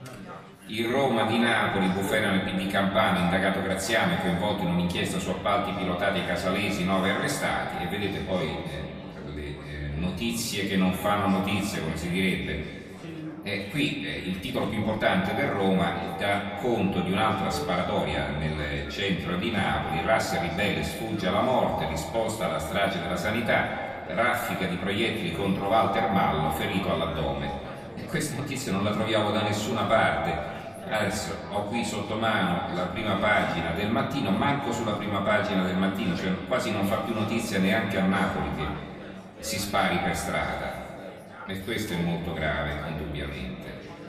In Roma di Napoli bufera nel PD Campano, indagato Graziano e coinvolto in un'inchiesta su appalti pilotati ai casalesi, nove arrestati, e vedete poi eh, le eh, notizie che non fanno notizia, come si direbbe. Eh, qui eh, il titolo più importante del Roma dà conto di un'altra sparatoria nel centro di Napoli, Rasse ribelle, sfugge alla morte, risposta alla strage della sanità, raffica di proiettili contro Walter Mallo ferito all'addome. Eh, questa notizia non la troviamo da nessuna parte. Adesso ho qui sotto mano la prima pagina del mattino, manco sulla prima pagina del mattino, cioè quasi non fa più notizia neanche a Napoli che si spari per strada. E questo è molto grave, indubbiamente.